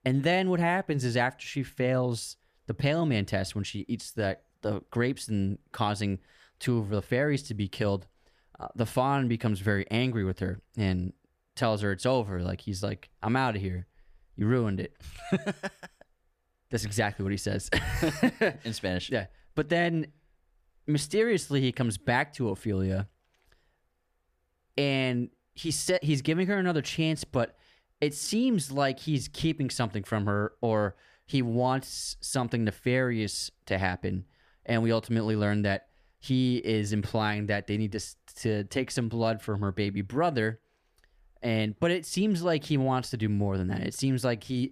And then what happens is, after she fails the Pale Man test, when she eats the, the grapes and causing two of the fairies to be killed, uh, the fawn becomes very angry with her and tells her it's over. Like he's like, I'm out of here. You ruined it. That's exactly what he says in Spanish. Yeah. But then mysteriously he comes back to ophelia and he said he's giving her another chance but it seems like he's keeping something from her or he wants something nefarious to happen and we ultimately learn that he is implying that they need to to take some blood from her baby brother and but it seems like he wants to do more than that it seems